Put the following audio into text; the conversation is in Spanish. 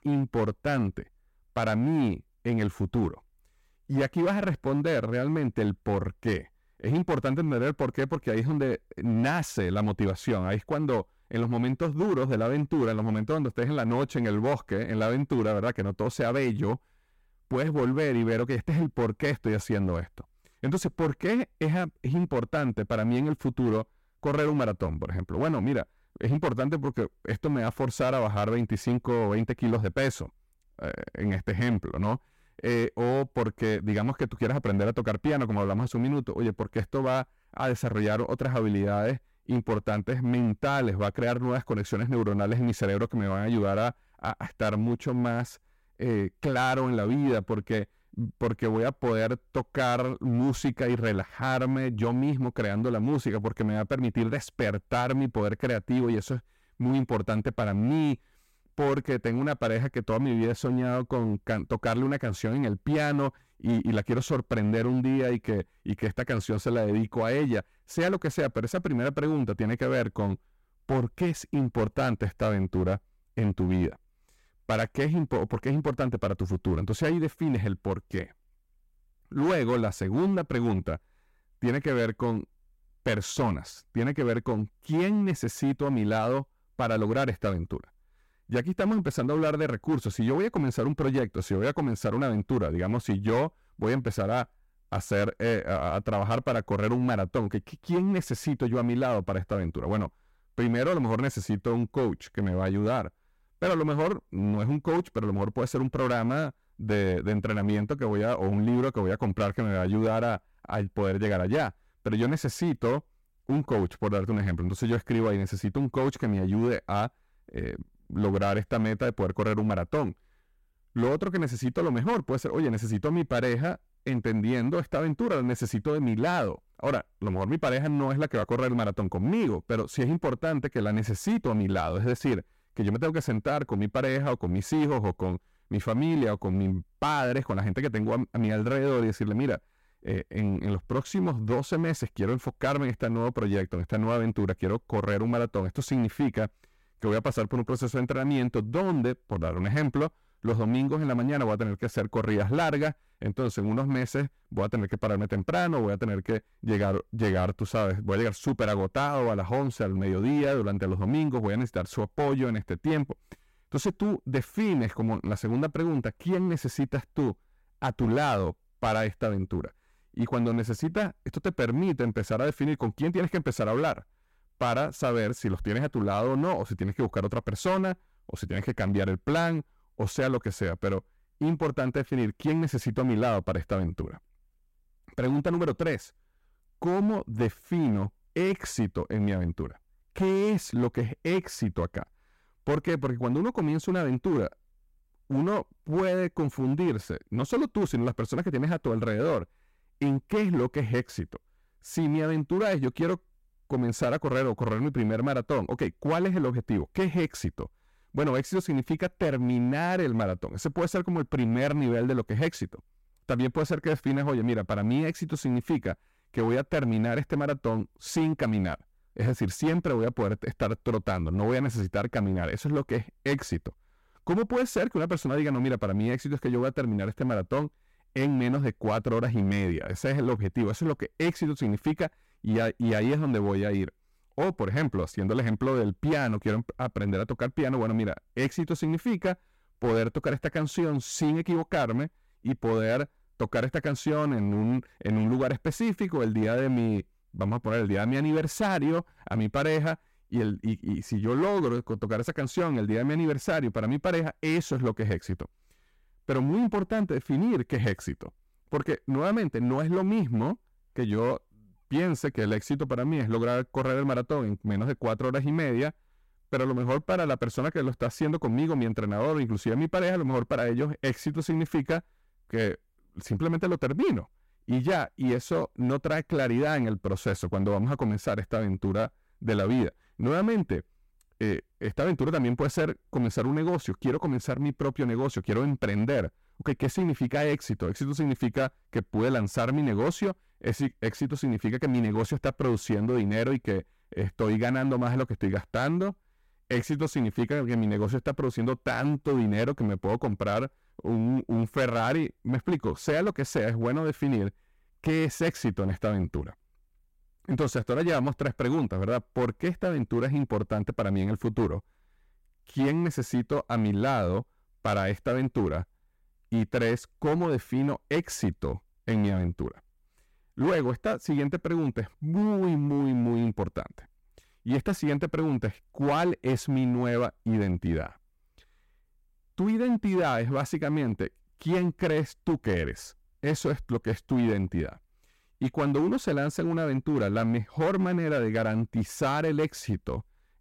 importante para mí en el futuro? Y aquí vas a responder realmente el por qué. Es importante entender el por qué porque ahí es donde nace la motivación. Ahí es cuando en los momentos duros de la aventura, en los momentos donde estés en la noche, en el bosque, en la aventura, ¿verdad? Que no todo sea bello, puedes volver y ver, que okay, este es el por qué estoy haciendo esto. Entonces, ¿por qué es importante para mí en el futuro correr un maratón, por ejemplo? Bueno, mira, es importante porque esto me va a forzar a bajar 25 o 20 kilos de peso eh, en este ejemplo, ¿no? Eh, o porque digamos que tú quieras aprender a tocar piano como hablamos hace un minuto, oye, porque esto va a desarrollar otras habilidades importantes mentales, va a crear nuevas conexiones neuronales en mi cerebro que me van a ayudar a, a estar mucho más eh, claro en la vida, porque, porque voy a poder tocar música y relajarme yo mismo creando la música, porque me va a permitir despertar mi poder creativo y eso es muy importante para mí. Porque tengo una pareja que toda mi vida he soñado con can- tocarle una canción en el piano y, y la quiero sorprender un día y que-, y que esta canción se la dedico a ella, sea lo que sea. Pero esa primera pregunta tiene que ver con por qué es importante esta aventura en tu vida. ¿Para qué es imp- ¿Por qué es importante para tu futuro? Entonces ahí defines el por qué. Luego, la segunda pregunta tiene que ver con personas. Tiene que ver con quién necesito a mi lado para lograr esta aventura. Ya aquí estamos empezando a hablar de recursos. Si yo voy a comenzar un proyecto, si yo voy a comenzar una aventura, digamos si yo voy a empezar a, a hacer, eh, a, a trabajar para correr un maratón, ¿qué, ¿quién necesito yo a mi lado para esta aventura? Bueno, primero a lo mejor necesito un coach que me va a ayudar, pero a lo mejor no es un coach, pero a lo mejor puede ser un programa de, de entrenamiento que voy a, o un libro que voy a comprar que me va a ayudar a, a poder llegar allá. Pero yo necesito un coach, por darte un ejemplo. Entonces yo escribo ahí, necesito un coach que me ayude a. Eh, lograr esta meta de poder correr un maratón. Lo otro que necesito a lo mejor puede ser, oye, necesito a mi pareja entendiendo esta aventura, la necesito de mi lado. Ahora, a lo mejor mi pareja no es la que va a correr el maratón conmigo, pero sí es importante que la necesito a mi lado. Es decir, que yo me tengo que sentar con mi pareja o con mis hijos o con mi familia o con mis padres, con la gente que tengo a mi alrededor y decirle, mira, eh, en, en los próximos 12 meses quiero enfocarme en este nuevo proyecto, en esta nueva aventura, quiero correr un maratón. Esto significa que voy a pasar por un proceso de entrenamiento donde, por dar un ejemplo, los domingos en la mañana voy a tener que hacer corridas largas, entonces en unos meses voy a tener que pararme temprano, voy a tener que llegar, llegar, tú sabes, voy a llegar súper agotado a las 11 al mediodía durante los domingos, voy a necesitar su apoyo en este tiempo. Entonces tú defines como la segunda pregunta, ¿quién necesitas tú a tu lado para esta aventura? Y cuando necesitas, esto te permite empezar a definir con quién tienes que empezar a hablar para saber si los tienes a tu lado o no, o si tienes que buscar otra persona, o si tienes que cambiar el plan, o sea lo que sea. Pero importante definir quién necesito a mi lado para esta aventura. Pregunta número tres: ¿Cómo defino éxito en mi aventura? ¿Qué es lo que es éxito acá? Porque porque cuando uno comienza una aventura, uno puede confundirse, no solo tú, sino las personas que tienes a tu alrededor, en qué es lo que es éxito. Si mi aventura es yo quiero comenzar a correr o correr mi primer maratón. Ok, ¿cuál es el objetivo? ¿Qué es éxito? Bueno, éxito significa terminar el maratón. Ese puede ser como el primer nivel de lo que es éxito. También puede ser que defines, oye, mira, para mí éxito significa que voy a terminar este maratón sin caminar. Es decir, siempre voy a poder estar trotando, no voy a necesitar caminar. Eso es lo que es éxito. ¿Cómo puede ser que una persona diga, no, mira, para mí éxito es que yo voy a terminar este maratón en menos de cuatro horas y media? Ese es el objetivo. Eso es lo que éxito significa. Y ahí es donde voy a ir. O, por ejemplo, haciendo el ejemplo del piano, quiero aprender a tocar piano. Bueno, mira, éxito significa poder tocar esta canción sin equivocarme y poder tocar esta canción en un, en un lugar específico, el día de mi, vamos a poner, el día de mi aniversario a mi pareja. Y, el, y, y si yo logro tocar esa canción el día de mi aniversario para mi pareja, eso es lo que es éxito. Pero muy importante definir qué es éxito, porque nuevamente no es lo mismo que yo piense que el éxito para mí es lograr correr el maratón en menos de cuatro horas y media, pero a lo mejor para la persona que lo está haciendo conmigo, mi entrenador o inclusive mi pareja, a lo mejor para ellos éxito significa que simplemente lo termino y ya, y eso no trae claridad en el proceso cuando vamos a comenzar esta aventura de la vida. Nuevamente, eh, esta aventura también puede ser comenzar un negocio, quiero comenzar mi propio negocio, quiero emprender. Okay, ¿Qué significa éxito? Éxito significa que pude lanzar mi negocio. Éxito significa que mi negocio está produciendo dinero y que estoy ganando más de lo que estoy gastando. Éxito significa que mi negocio está produciendo tanto dinero que me puedo comprar un, un Ferrari. Me explico. Sea lo que sea, es bueno definir qué es éxito en esta aventura. Entonces, hasta ahora llevamos tres preguntas, ¿verdad? ¿Por qué esta aventura es importante para mí en el futuro? ¿Quién necesito a mi lado para esta aventura? Y tres, ¿cómo defino éxito en mi aventura? Luego, esta siguiente pregunta es muy, muy, muy importante. Y esta siguiente pregunta es, ¿cuál es mi nueva identidad? Tu identidad es básicamente quién crees tú que eres. Eso es lo que es tu identidad. Y cuando uno se lanza en una aventura, la mejor manera de garantizar el éxito